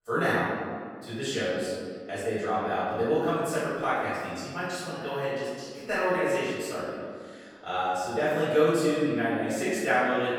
for now to the shows as they drop out but they will come in separate podcast feeds so you might just want to go ahead and just, just get that organization started uh, so definitely go to united 96 download it